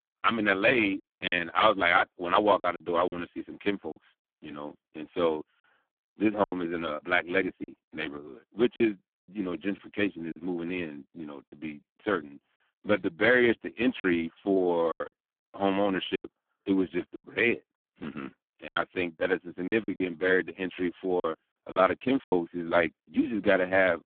I'm in LA and I was like, I, when I walk out the door, I want to see some Kim folks, you know? And so. This home is in a Black Legacy neighborhood, which is, you know, gentrification is moving in, you know, to be certain. But the barriers to entry for home ownership, it was just the bread, mm-hmm. and I think that is a significant barrier to entry for a lot of kin folks. Is like you just got to have